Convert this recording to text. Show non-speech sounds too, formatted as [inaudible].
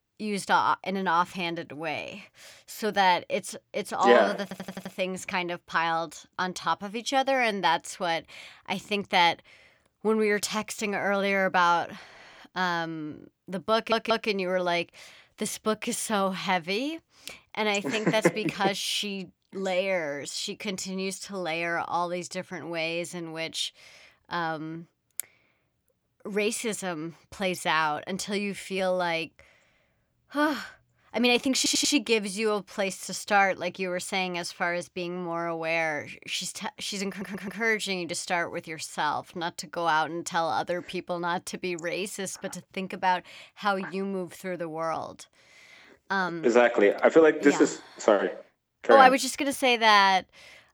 used in an offhanded way so that it's it's all yeah. of the things kind of piled on top of each other and that's what i think that when we were texting earlier about um the book and you were like this book is so heavy and i think that's because [laughs] she layers she continues to layer all these different ways in which um, racism plays out until you feel like oh, I mean I think she gives you a place to start like you were saying as far as being more aware she's t- she's encouraging you to start with yourself not to go out and tell other people not to be racist but to think about how you move through the world um Exactly. I feel like this yeah. is sorry. Oh, on. I was just going to say that